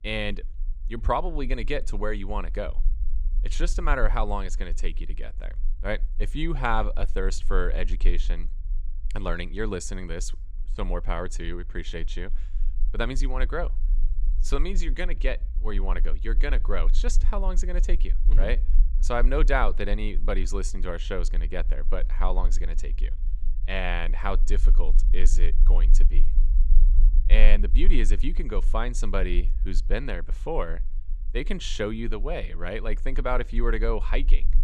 and you're probably gonna get to where you wanna go. It's just a matter of how long it's gonna take you to get there, right? If you have a thirst for education and learning, you're listening to this, so more power to you. We appreciate you. But that means you wanna grow. So it means you're gonna get where you wanna go. You're gonna grow. It's just how long is it gonna take you, mm-hmm. right? So I have no doubt that anybody who's listening to our show is gonna get there, but how long is it gonna take you? And how difficult is it going to be? And the beauty is, if you can go find somebody who's been there before, they can show you the way, right? Like, think about if you were to go hiking